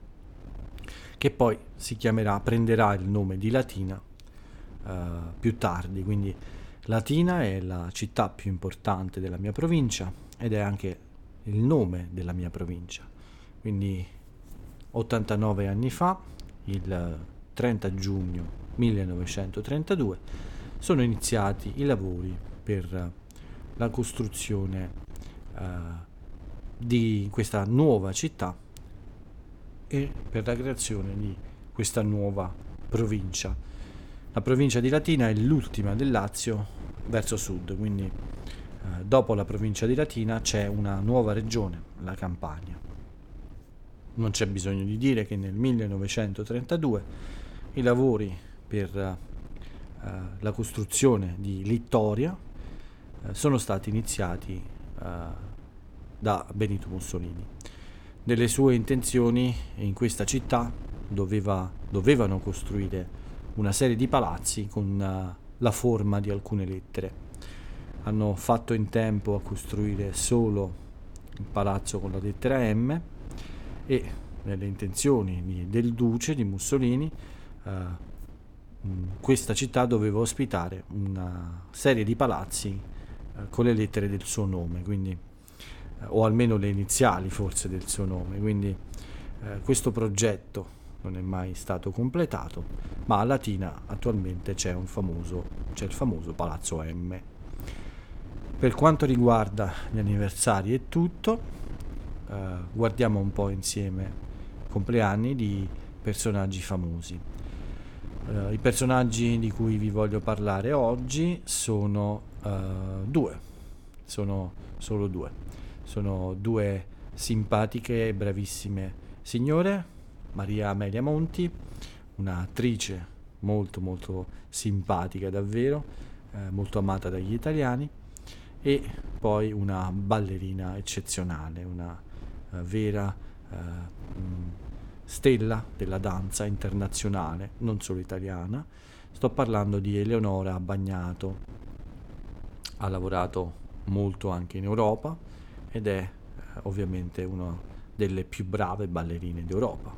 che poi si chiamerà, prenderà il nome di Latina eh, più tardi. Quindi Latina è la città più importante della mia provincia ed è anche il nome della mia provincia quindi 89 anni fa il 30 giugno 1932 sono iniziati i lavori per la costruzione eh, di questa nuova città e per la creazione di questa nuova provincia la provincia di latina è l'ultima del lazio verso sud quindi Dopo la provincia di Latina c'è una nuova regione, la Campania. Non c'è bisogno di dire che nel 1932 i lavori per la costruzione di Littoria sono stati iniziati da Benito Mussolini. Nelle sue intenzioni, in questa città doveva, dovevano costruire una serie di palazzi con la forma di alcune lettere. Hanno fatto in tempo a costruire solo il palazzo con la lettera M e nelle intenzioni del duce di Mussolini eh, questa città doveva ospitare una serie di palazzi eh, con le lettere del suo nome, quindi, eh, o almeno le iniziali forse del suo nome. Quindi eh, questo progetto non è mai stato completato, ma a latina attualmente c'è, un famoso, c'è il famoso palazzo M. Per quanto riguarda gli anniversari e tutto, eh, guardiamo un po' insieme i compleanni di personaggi famosi. Eh, I personaggi di cui vi voglio parlare oggi sono eh, due, sono solo due. Sono due simpatiche e bravissime signore, Maria Amelia Monti, un'attrice molto molto simpatica davvero, eh, molto amata dagli italiani e poi una ballerina eccezionale, una uh, vera uh, mh, stella della danza internazionale, non solo italiana. Sto parlando di Eleonora Bagnato, ha lavorato molto anche in Europa ed è uh, ovviamente una delle più brave ballerine d'Europa,